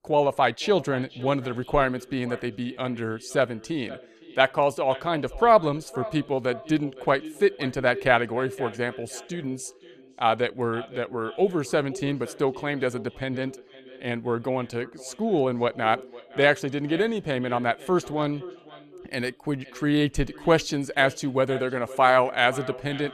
qualified children, one of the requirements being that they be under 17. That caused all kinds of problems for people that didn't quite fit into that category, for example, students. Uh, that were that were over 17 but still claimed as a dependent and were going to school and whatnot. They actually didn't get any payment on that first one, and it created questions as to whether they're going to file as a